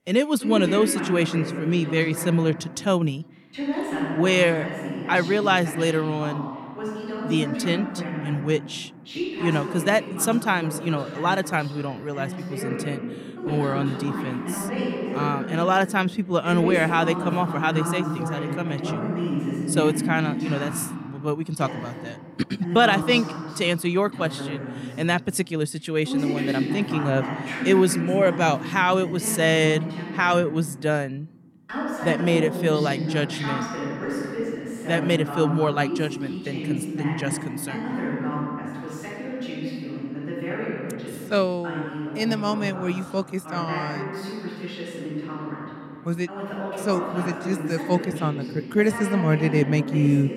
And it was one of those situations for me, very similar to Tony, where I realized later on the intent in which, you know, because that sometimes, you know, a lot of times we don't realize people's intent when we're on the defense. Uh, and a lot of times people are unaware of how they come off or how they say things, how they come at you. So it's kind of, you know, that's but we can talk about that. but I think to answer your question in that particular situation, the one that I'm thinking of, it was more about how it was said, how it was done that made it feel like judgment that made it feel more like judgment than con- than just concern. So in the moment where you focused on was it so was it just the focus on the criticism or did it make you